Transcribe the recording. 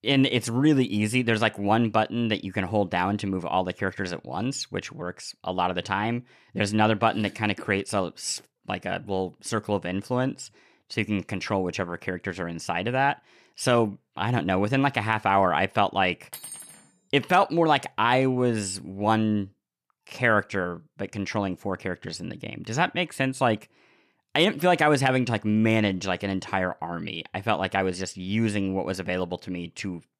and it's really easy. There's like one button that you can hold down to move all the characters at once, which works a lot of the time. There's another button that kind of creates a, like a little circle of influence, so you can control whichever characters are inside of that. So. I don't know. Within like a half hour, I felt like it felt more like I was one character but controlling four characters in the game. Does that make sense? Like, I didn't feel like I was having to like manage like an entire army. I felt like I was just using what was available to me to